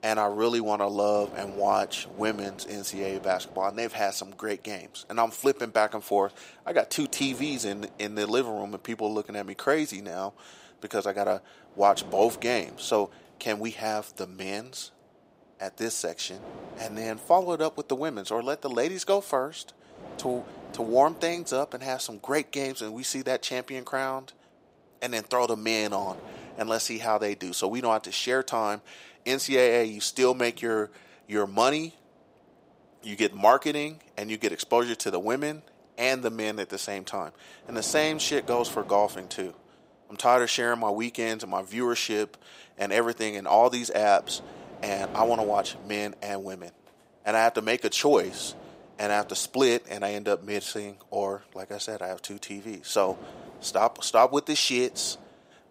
And I really want to love and watch women's NCAA basketball, and they've had some great games. And I'm flipping back and forth. I got two TVs in in the living room, and people are looking at me crazy now because I gotta watch both games. So, can we have the men's at this section, and then follow it up with the women's, or let the ladies go first to to warm things up and have some great games, and we see that champion crowned and then throw the men on and let's see how they do so we don't have to share time ncaa you still make your your money you get marketing and you get exposure to the women and the men at the same time and the same shit goes for golfing too i'm tired of sharing my weekends and my viewership and everything and all these apps and i want to watch men and women and i have to make a choice and i have to split and i end up missing or like i said i have two tvs so Stop stop with the shits.